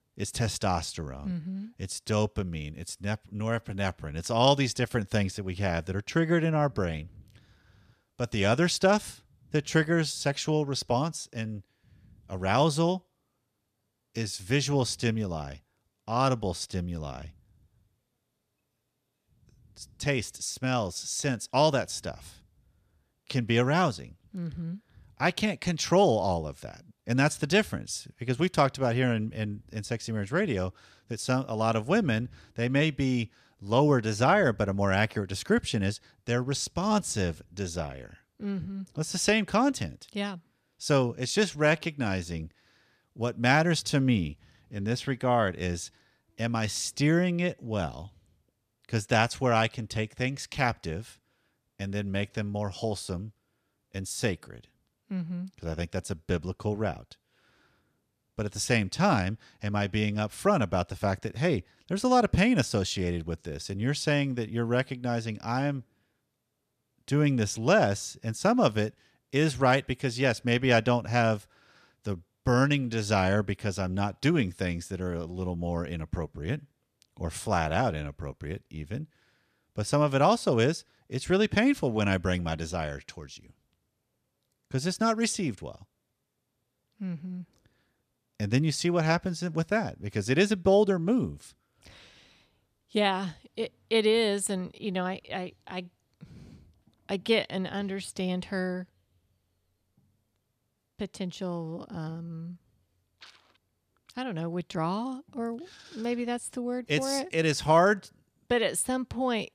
It's testosterone, mm-hmm. it's dopamine, it's ne- norepinephrine, it's all these different things that we have that are triggered in our brain. But the other stuff that triggers sexual response and arousal is visual stimuli, audible stimuli, taste, smells, scents, all that stuff can be arousing. Mm-hmm. I can't control all of that. And that's the difference, because we've talked about here in, in, in Sexy Marriage Radio that some a lot of women they may be lower desire, but a more accurate description is their responsive desire. Mm-hmm. That's the same content. Yeah. So it's just recognizing what matters to me in this regard is, am I steering it well? Because that's where I can take things captive, and then make them more wholesome, and sacred. Because mm-hmm. I think that's a biblical route. But at the same time, am I being upfront about the fact that, hey, there's a lot of pain associated with this? And you're saying that you're recognizing I'm doing this less. And some of it is right because, yes, maybe I don't have the burning desire because I'm not doing things that are a little more inappropriate or flat out inappropriate, even. But some of it also is it's really painful when I bring my desire towards you. Because it's not received well, mm-hmm. and then you see what happens with that. Because it is a bolder move. Yeah, it it is, and you know, I I I, I get and understand her potential. um I don't know, withdraw or maybe that's the word. It's, for It it is hard but at some point